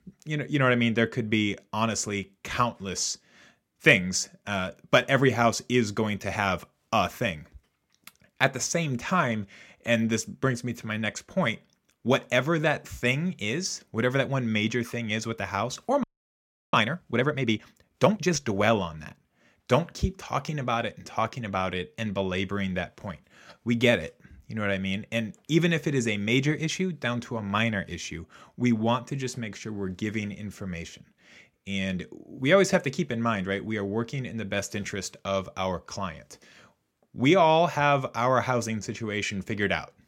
you know you know what I mean there could be honestly countless Things, uh, but every house is going to have a thing. At the same time, and this brings me to my next point whatever that thing is, whatever that one major thing is with the house or minor, whatever it may be, don't just dwell on that. Don't keep talking about it and talking about it and belaboring that point. We get it. You know what I mean? And even if it is a major issue, down to a minor issue, we want to just make sure we're giving information. And we always have to keep in mind, right? We are working in the best interest of our client. We all have our housing situation figured out,